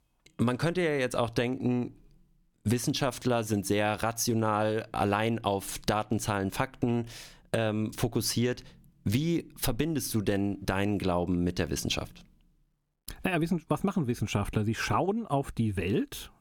Man könnte ja jetzt auch denken. Wissenschaftler sind sehr rational, allein auf Daten, Zahlen, Fakten ähm, fokussiert. Wie verbindest du denn deinen Glauben mit der Wissenschaft? Na ja, was machen Wissenschaftler? Sie schauen auf die Welt,